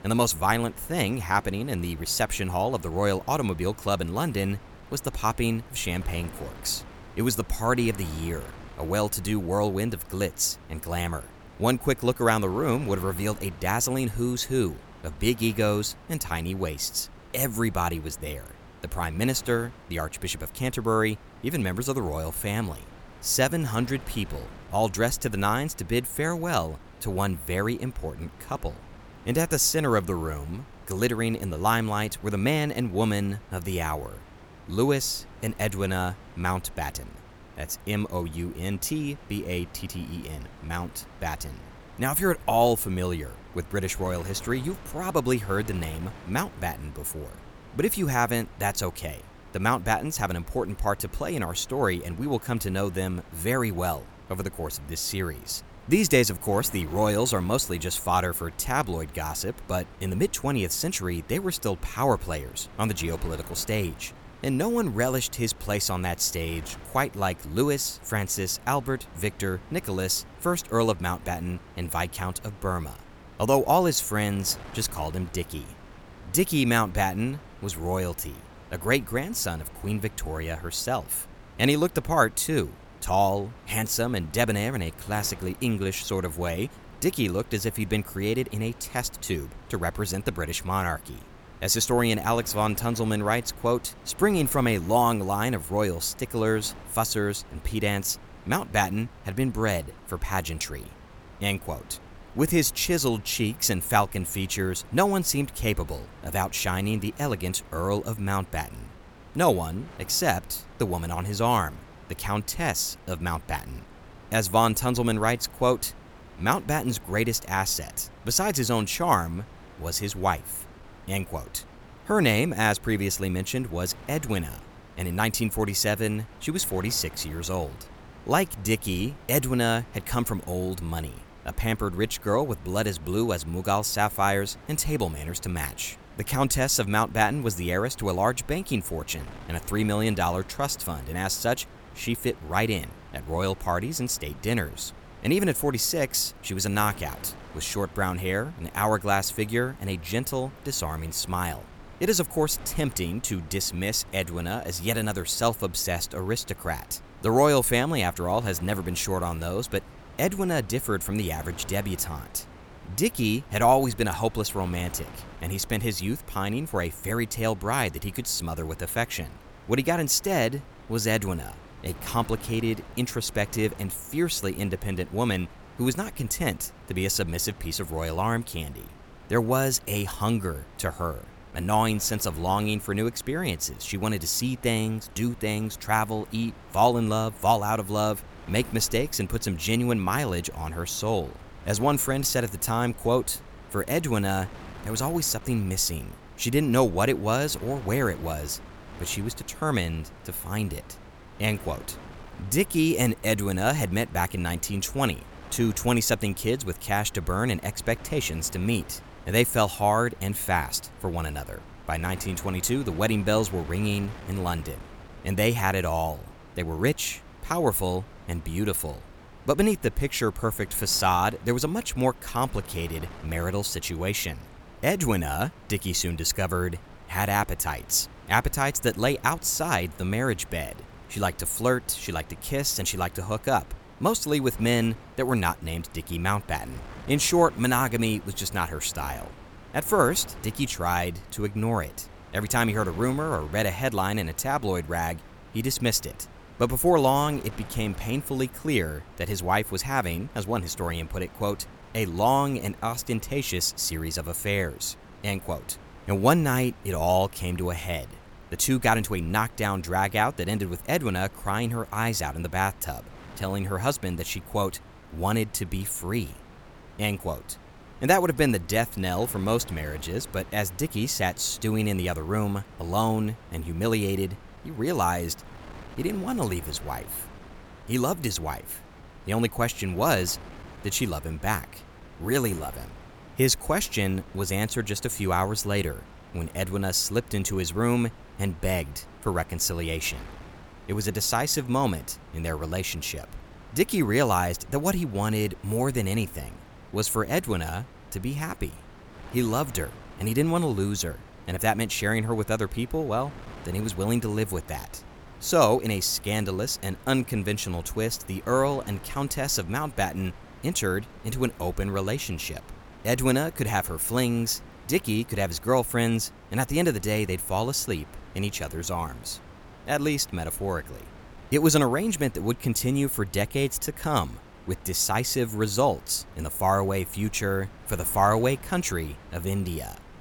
and the most violent thing happening in the reception hall of the Royal Automobile Club in London was the popping of champagne corks. It was the party of the year, a well-to-do whirlwind of glitz and glamour. One quick look around the room would have revealed a dazzling who's who. Of big egos and tiny waists. Everybody was there the Prime Minister, the Archbishop of Canterbury, even members of the royal family. Seven hundred people, all dressed to the nines to bid farewell to one very important couple. And at the center of the room, glittering in the limelight, were the man and woman of the hour Louis and Edwina Mountbatten. That's M O U N T B A T T E N, Mountbatten. Mountbatten. Now if you're at all familiar with British royal history, you've probably heard the name Mountbatten before. But if you haven't, that's okay. The Mountbattens have an important part to play in our story and we will come to know them very well over the course of this series. These days of course, the royals are mostly just fodder for tabloid gossip, but in the mid-20th century they were still power players on the geopolitical stage. And no one relished his place on that stage, quite like Louis, Francis, Albert, Victor, Nicholas, first Earl of Mountbatten, and Viscount of Burma. Although all his friends just called him Dicky. Dickie Mountbatten was royalty, a great-grandson of Queen Victoria herself. And he looked apart too. Tall, handsome, and debonair in a classically English sort of way, Dicky looked as if he'd been created in a test tube to represent the British monarchy as historian alex von tunzelmann writes, quote, "springing from a long line of royal sticklers, fussers, and pedants, mountbatten had been bred for pageantry." End quote. with his chiseled cheeks and falcon features, no one seemed capable of outshining the elegant earl of mountbatten no one except the woman on his arm, the countess of mountbatten. as von tunzelmann writes, quote, "mountbatten's greatest asset, besides his own charm, was his wife. End quote. Her name, as previously mentioned, was Edwina, and in 1947 she was forty six years old. Like Dickie, Edwina had come from old money, a pampered rich girl with blood as blue as Mughal sapphires and table manners to match. The Countess of Mountbatten was the heiress to a large banking fortune and a three million dollar trust fund, and as such, she fit right in at royal parties and state dinners. And even at 46, she was a knockout, with short brown hair, an hourglass figure, and a gentle, disarming smile. It is, of course, tempting to dismiss Edwina as yet another self-obsessed aristocrat. The royal family, after all, has never been short on those, but Edwina differed from the average debutante. Dickie had always been a hopeless romantic, and he spent his youth pining for a fairy tale bride that he could smother with affection. What he got instead was Edwina a complicated, introspective, and fiercely independent woman who was not content to be a submissive piece of royal arm candy. There was a hunger to her, a gnawing sense of longing for new experiences. She wanted to see things, do things, travel, eat, fall in love, fall out of love, make mistakes and put some genuine mileage on her soul. As one friend said at the time, quote, for Edwina, there was always something missing. She didn't know what it was or where it was, but she was determined to find it. End quote. Dickie and Edwina had met back in 1920, two 20-something kids with cash to burn and expectations to meet. And they fell hard and fast for one another. By 1922, the wedding bells were ringing in London, and they had it all. They were rich, powerful, and beautiful. But beneath the picture-perfect facade, there was a much more complicated marital situation. Edwina, Dickie soon discovered, had appetites, appetites that lay outside the marriage bed. She liked to flirt, she liked to kiss, and she liked to hook up, mostly with men that were not named Dicky Mountbatten. In short, monogamy was just not her style. At first, Dicky tried to ignore it; every time he heard a rumor or read a headline in a tabloid rag, he dismissed it; but before long it became painfully clear that his wife was having, as one historian put it, quote, "a long and ostentatious series of affairs." End quote. And one night it all came to a head. The two got into a knockdown drag out that ended with Edwina crying her eyes out in the bathtub, telling her husband that she, quote, wanted to be free. End quote. And that would have been the death knell for most marriages, but as Dicky sat stewing in the other room, alone and humiliated, he realized he didn't want to leave his wife. He loved his wife. The only question was, did she love him back? Really love him? His question was answered just a few hours later, when Edwina slipped into his room and begged for reconciliation. It was a decisive moment in their relationship. Dicky realized that what he wanted more than anything was for Edwina to be happy. He loved her, and he didn't want to lose her. And if that meant sharing her with other people, well, then he was willing to live with that. So, in a scandalous and unconventional twist, the Earl and Countess of Mountbatten entered into an open relationship. Edwina could have her flings, Dicky could have his girlfriends, and at the end of the day, they'd fall asleep in each other's arms, at least metaphorically. It was an arrangement that would continue for decades to come, with decisive results in the faraway future for the faraway country of India.